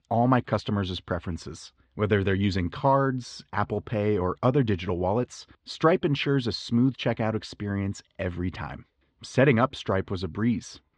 all my customers' preferences whether they're using cards apple pay or other digital wallets stripe ensures a smooth checkout experience every time setting up stripe was a breeze